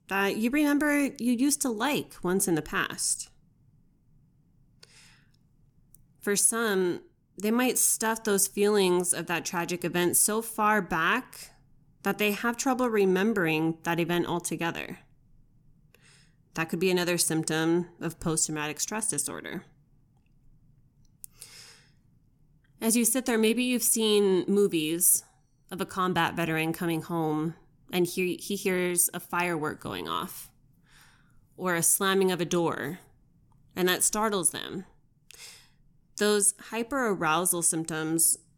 that you remember you used to like once in the past. For some, they might stuff those feelings of that tragic event so far back that they have trouble remembering that event altogether. That could be another symptom of post traumatic stress disorder. As you sit there, maybe you've seen movies of a combat veteran coming home and he, he hears a firework going off or a slamming of a door, and that startles them. Those hyperarousal symptoms